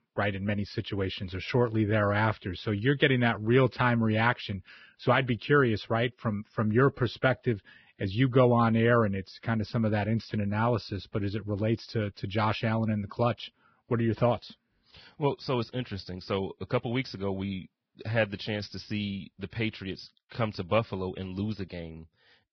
right in many situations or shortly thereafter so you're getting that real-time reaction so i'd be curious right from from your perspective as you go on air and it's kind of some of that instant analysis but as it relates to to josh allen and the clutch what are your thoughts well so it's interesting so a couple of weeks ago we had the chance to see the patriots come to buffalo and lose a game